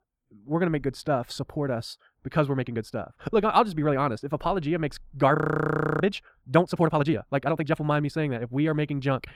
we're going to make good stuff, support us because we're making good stuff. Look, I'll just be really honest. If Apologia makes garbage, don't support Apologia. Like, I don't think Jeff will mind me saying that. If we are making junk,